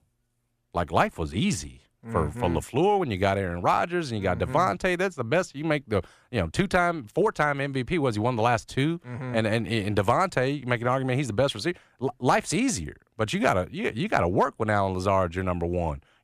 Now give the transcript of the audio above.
like life was easy for mm-hmm. for LeFleur when you got Aaron Rodgers and you got mm-hmm. Devontae, that's the best you make the you know, two time, four time MVP was he won the last two mm-hmm. and, and and Devontae, you make an argument he's the best receiver. L- life's easier, but you gotta you you gotta work when Alan Lazard, your number one.